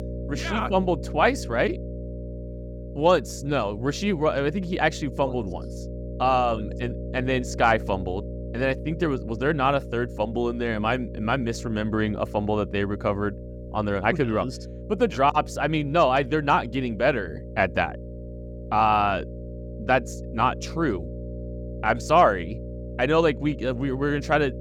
fumbled twice right once no Rashid. I think he actually fumbled once. Once. Um, once and and then sky fumbled and then I think there was was there not a third fumble in there am I am I misremembering a fumble that they recovered on their Who I was? could run but the yeah. drops I mean no I they're not getting better at that Uh that's not true I'm sorry I know like we we are going to try to